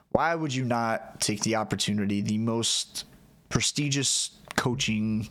Why would you not take the opportunity, the most prestigious coaching